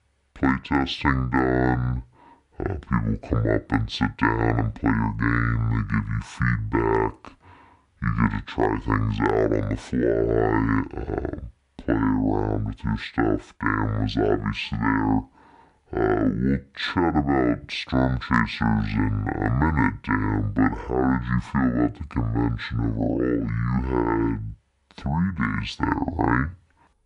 playtesting done uh, people come up and sit down and play your game they give you feedback you get to try things out on the fly uh, play around with your stuff dan was obviously there uh, we'll chat about storm chasers in a minute dan but how did you feel about the convention overall you had three days there right